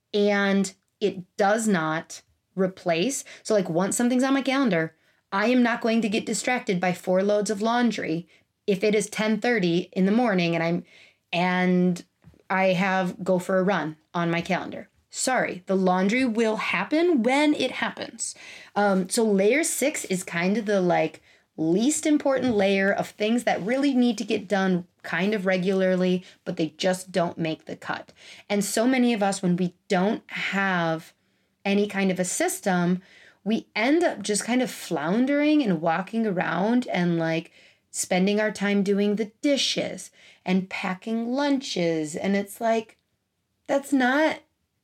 and it does not replace so like once something's on my calendar i am not going to get distracted by four loads of laundry if it is 10 30 in the morning and i'm and i have go for a run on my calendar sorry the laundry will happen when it happens um so layer six is kind of the like least important layer of things that really need to get done kind of regularly but they just don't make the cut and so many of us when we don't have any kind of a system we end up just kind of floundering and walking around and like spending our time doing the dishes and packing lunches and it's like that's